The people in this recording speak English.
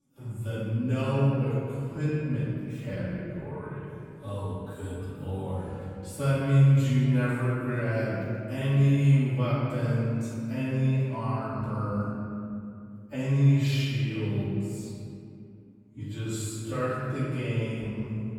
the no equipment category. Oh good lord. So that means you never grab any weapons, any armor, any shields. You just start the game,